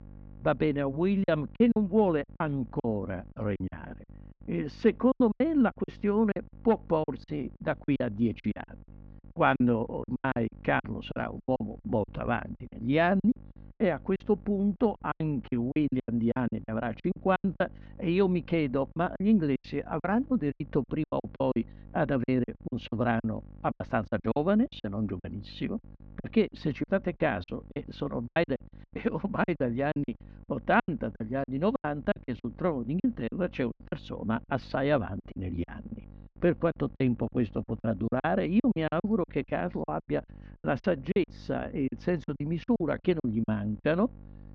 Va bene a William che non vuole ancora regnare. E secondo me la questione può porsi da qui a dieci anni, quando ormai Carlo sarà un uomo molto avanti negli anni e a questo punto anche William di anni ne avrà cinquanta e io mi chiedo ma gli inglesi avranno diritto prima o poi ad avere un sovrano abbastanza giovane, se non giovanissimo? Perché se ci fate caso, e sono ormai, da, ormai dagli anni 80, dagli anni 90, che sul trono d'Inghilterra c'è una persona assai avanti negli anni. Per quanto tempo questo potrà durare? Io mi auguro che Carlo abbia la saggezza e il senso di misura che non gli mancano,